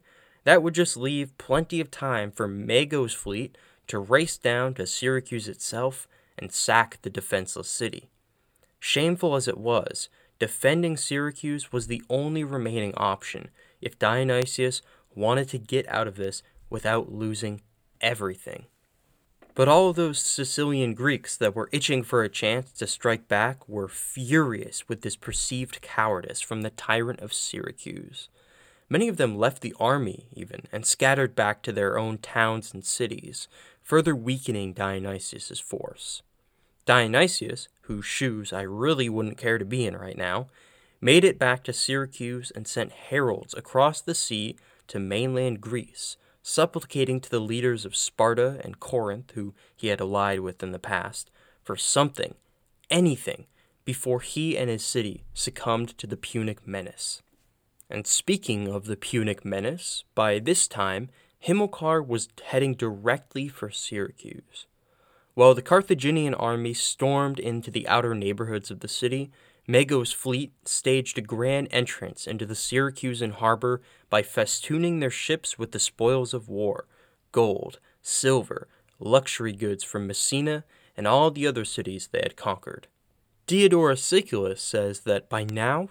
that would just leave plenty of time for Mago's fleet to race down to Syracuse itself and sack the defenseless city. Shameful as it was, defending Syracuse was the only remaining option if Dionysius. Wanted to get out of this without losing everything. But all of those Sicilian Greeks that were itching for a chance to strike back were furious with this perceived cowardice from the tyrant of Syracuse. Many of them left the army, even, and scattered back to their own towns and cities, further weakening Dionysius's force. Dionysius, whose shoes I really wouldn't care to be in right now, made it back to Syracuse and sent heralds across the sea to mainland greece supplicating to the leaders of sparta and corinth who he had allied with in the past for something anything before he and his city succumbed to the punic menace and speaking of the punic menace by this time himilcar was heading directly for syracuse while the carthaginian army stormed into the outer neighborhoods of the city Mago's fleet staged a grand entrance into the Syracusan harbor by festooning their ships with the spoils of war gold, silver, luxury goods from Messina, and all the other cities they had conquered. Diodorus Siculus says that by now